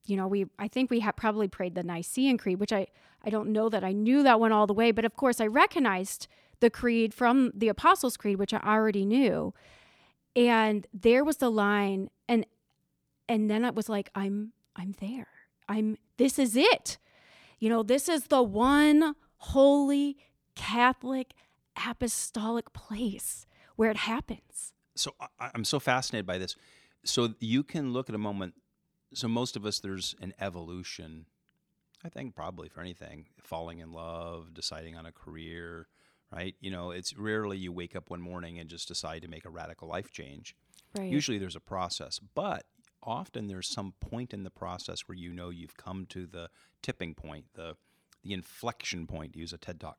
you know we i think we had probably prayed the nicene creed which i i don't know that i knew that one all the way but of course i recognized the creed from the Apostles' Creed, which I already knew, and there was the line, and and then I was like, "I'm, I'm there. I'm. This is it. You know, this is the one Holy Catholic Apostolic place where it happens." So I, I'm so fascinated by this. So you can look at a moment. So most of us, there's an evolution, I think, probably for anything: falling in love, deciding on a career right you know it's rarely you wake up one morning and just decide to make a radical life change right usually there's a process but often there's some point in the process where you know you've come to the tipping point the the inflection point to use a TED talk